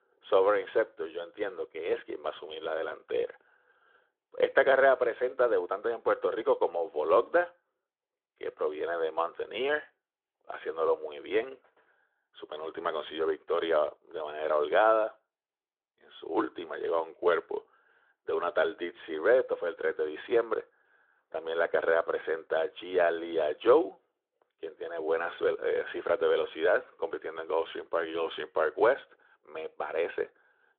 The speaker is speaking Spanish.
Sovereign Scepter, yo entiendo que es quien va a asumir la delantera. Esta carrera presenta debutantes en Puerto Rico como Vologda, que proviene de Mountaineer, haciéndolo muy bien. Su penúltima consiguió victoria de manera holgada. En su última llegó a un cuerpo de una tal Didsy Red, esto fue el 3 de diciembre. También la carrera presenta a Gia Joe, quien tiene buenas cifras de velocidad compitiendo en Goldstream Park y Goldstream Park West, me parece.